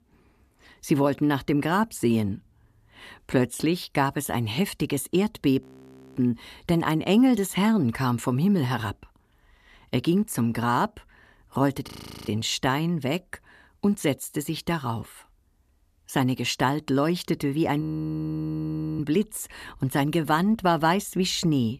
Sie wollten nach dem Grab sehen. Plötzlich gab es ein heftiges Erdbeben, denn ein Engel des Herrn kam vom Himmel herab. Er ging zum Grab rollte den Stein weg und setzte sich darauf. Seine Gestalt leuchtete wie ein Blitz und sein Gewand war weiß wie Schnee.